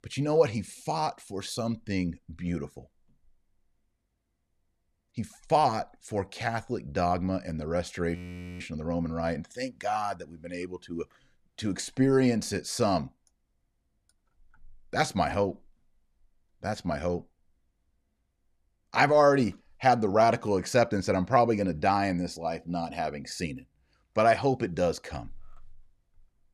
But you know what? He fought for something beautiful. He fought for Catholic dogma and the restoration of the Roman right. And thank God that we've been able to, to experience it some. That's my hope. That's my hope. I've already had the radical acceptance that I'm probably going to die in this life not having seen it. But I hope it does come.